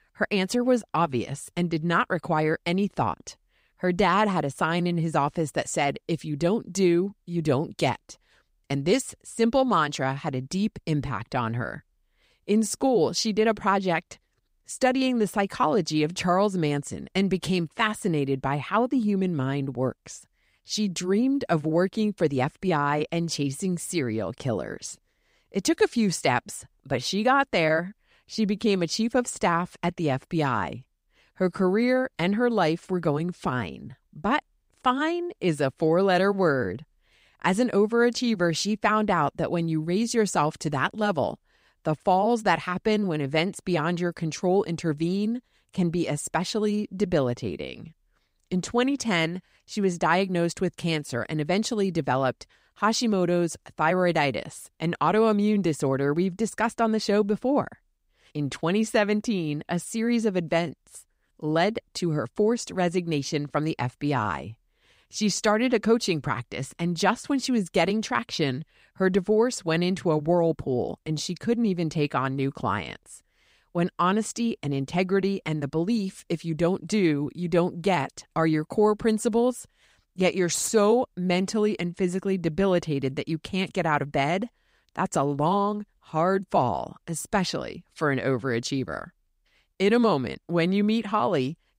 her answer was obvious and did not require any thought. Her dad had a sign in his office that said, If you don't do, you don't get. And this simple mantra had a deep impact on her. In school, she did a project studying the psychology of Charles Manson and became fascinated by how the human mind works. She dreamed of working for the FBI and chasing serial killers. It took a few steps, but she got there. She became a chief of staff at the FBI. Her career and her life were going fine, but fine is a four letter word. As an overachiever, she found out that when you raise yourself to that level, the falls that happen when events beyond your control intervene can be especially debilitating. In 2010, she was diagnosed with cancer and eventually developed Hashimoto's thyroiditis, an autoimmune disorder we've discussed on the show before. In 2017, a series of events led to her forced resignation from the FBI. She started a coaching practice, and just when she was getting traction, her divorce went into a whirlpool and she couldn't even take on new clients when honesty and integrity and the belief if you don't do you don't get are your core principles yet you're so mentally and physically debilitated that you can't get out of bed that's a long hard fall especially for an overachiever in a moment when you meet holly